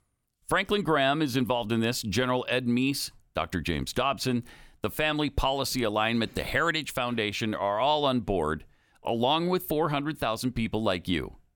Franklin Graham is involved in this, General Ed Meese. Dr. James Dobson, the Family Policy Alignment, the Heritage Foundation are all on board, along with 400,000 people like you.